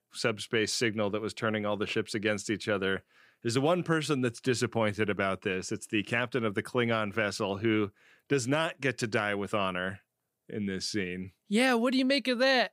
subspace signal that was turning all the ships against each other. There's the one person that's disappointed about this. It's the captain of the Klingon vessel who does not get to die with honor in this scene. Yeah, what do you make of that?